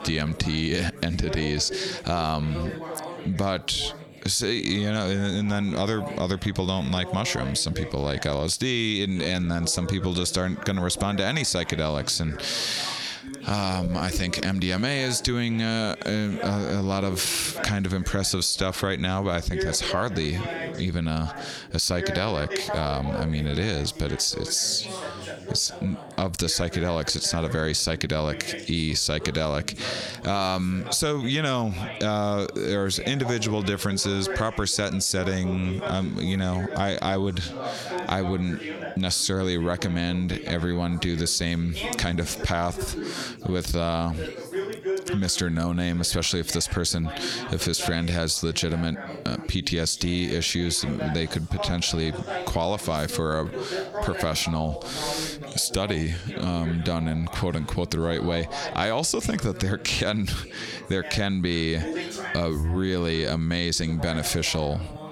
DMT entities. Um, but you know and then other other people don't like mushrooms some people like LSD and, and then some people just aren't going to respond to any psychedelics and um, I think MDMA is doing a, a, a lot of kind of impressive stuff right now but I think that's hardly even a, a psychedelic um, I mean it is but it's it's it's of the psychedelics it's not a very psychedelic e psychedelic um so you know uh there's individual differences proper set and setting um you know i i would i wouldn't necessarily recommend everyone do the same kind of path with uh mr no name especially if this person if his friend has legitimate uh, ptsd issues they could potentially qualify for a professional study um, done in quote unquote the right way. I also think that there can there can be a really amazing beneficial,